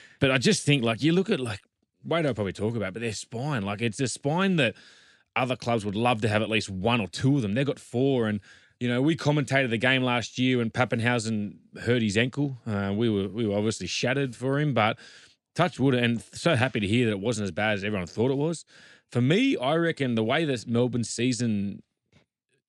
but I just think, like you look at like, wait, I probably talk about, but their spine. Like it's a spine that other clubs would love to have at least one or two of them. They've got four, and you know we commentated the game last year when Pappenhausen hurt his ankle. Uh, we were we were obviously shattered for him, but touch wood and so happy to hear that it wasn't as bad as everyone thought it was. For me, I reckon the way this Melbourne season